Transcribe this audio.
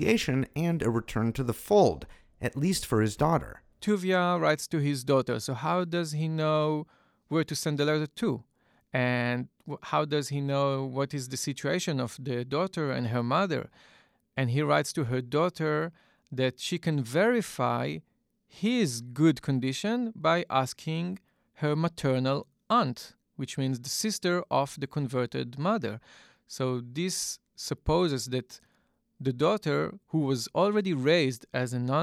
and a return to the fold, at least for his daughter. Tuvia writes to his daughter. So, how does he know where to send the letter to? And how does he know what is the situation of the daughter and her mother? And he writes to her daughter. That she can verify his good condition by asking her maternal aunt, which means the sister of the converted mother. So, this supposes that the daughter who was already raised as a